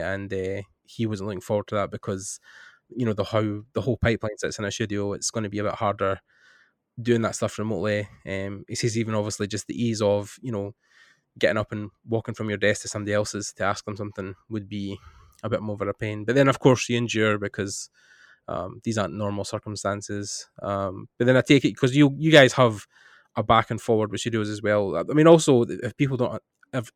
and uh, he wasn't looking forward to that because you know the how the whole pipeline sits in a studio it's going to be a bit harder doing that stuff remotely he um, says even obviously just the ease of you know getting up and walking from your desk to somebody else's to ask them something would be a bit more of a pain but then of course you endure because um, these aren't normal circumstances um, but then I take it because you you guys have a back and forward with studios as well I mean also if people don't if,